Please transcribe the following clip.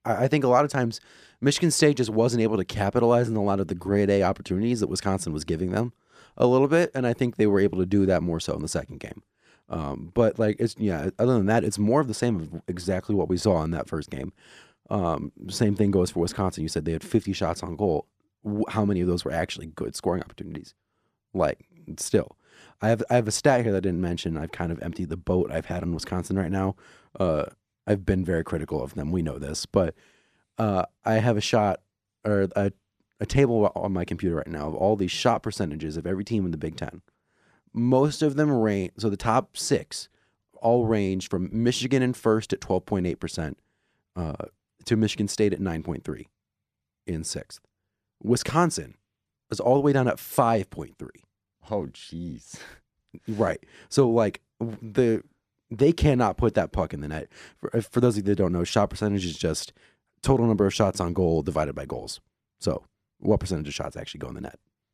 i think a lot of times michigan state just wasn't able to capitalize on a lot of the grade a opportunities that wisconsin was giving them a little bit and i think they were able to do that more so in the second game um, but, like, it's, yeah, other than that, it's more of the same of exactly what we saw in that first game. Um, same thing goes for Wisconsin. You said they had 50 shots on goal. How many of those were actually good scoring opportunities? Like, still. I have, I have a stat here that I didn't mention. I've kind of emptied the boat I've had on Wisconsin right now. Uh, I've been very critical of them. We know this. But uh, I have a shot or a, a table on my computer right now of all these shot percentages of every team in the Big Ten. Most of them range so the top six all range from Michigan in first at 12 point8 percent to Michigan State at 9 point3 in sixth. Wisconsin is all the way down at 5 point3. Oh jeez. Right. So like the, they cannot put that puck in the net. For, for those of you that don't know, shot percentage is just total number of shots on goal divided by goals. So what percentage of shots actually go in the net?